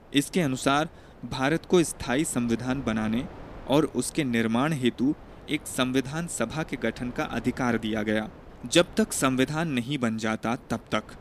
इसके अनुसार भारत को स्थायी संविधान बनाने और उसके निर्माण हेतु एक संविधान सभा के गठन का अधिकार दिया गया जब तक संविधान नहीं बन जाता तब तक